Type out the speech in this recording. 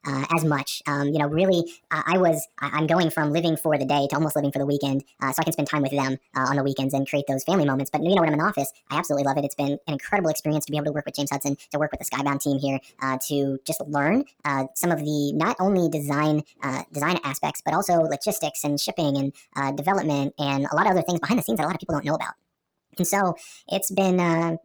as much, um, you know, really. I was I'm going from living for the day to almost living for the weekend, uh, so I can spend time with them uh, on the weekends and create those family moments. But you know, when I'm in the office, I absolutely love it. It's been an incredible experience to be able to work with James Hudson to work with the Skybound team here uh, to just learn uh, some of the not only design uh, design aspects, but also logistics and shipping and uh, development and a lot of other things behind the scenes that a lot of people don't know about and so it's been